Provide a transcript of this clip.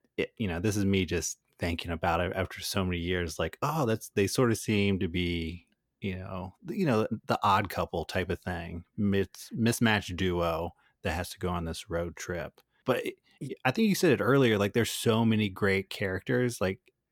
you know, this is me just thinking about it after so many years. Like, oh, that's they sort of seem to be, you know, you know, the odd couple type of thing. It's mismatched duo that has to go on this road trip. But I think you said it earlier, like there's so many great characters like